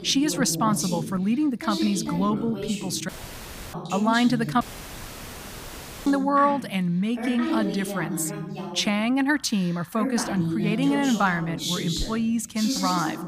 she is responsible for leading the company's global people strategy, aligned to the company's refreshing the world and making a difference. Chang and her team are focused on creating an environment where employees can thrive